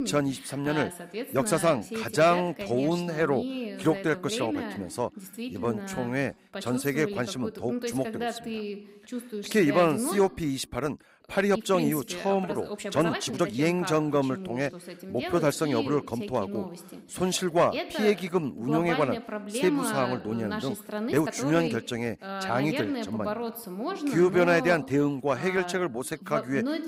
2023년을 역사상 가장 더운 해로 기록될 것이라고 밝히면서 이번 총회 전 세계의 관심은 더욱 주목되고 있습니다. 특히 이번 COP28은 파리 협정 이후 처음으로 전 지구적 이행 점검을 통해 목표 달성 여부를 검토하고 손실과 피해 기금 운용에 관한 세부사항을 논의하는 등 매우 중요한 결정의 장이 될 전망입니다. 기후변화에 대한 대응과 해결책을 모색하기 위해